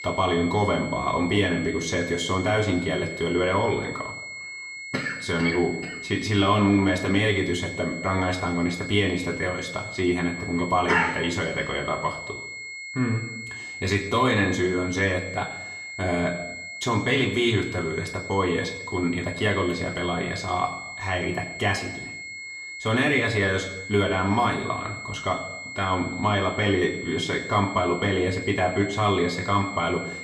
paljon kovempaa on pienempi kuin se, että jos se on täysin kiellettyä lyödä ollenkaan. Se on niin kuin, sillä on mun mielestä merkitys, että rangaistaanko niistä pienistä teoista siihen, että kuinka paljon niitä isoja tekoja tapahtuu. Hmm. Ja sitten toinen syy on se, että se on pelin viihdyttävyydestä pois, kun niitä kiekollisia pelaajia saa häiritä käsille. Se on eri asia, jos lyödään mailaan, koska tämä on maila peli, jossa se kamppailupeli ja se pitää sallia se kamppailu.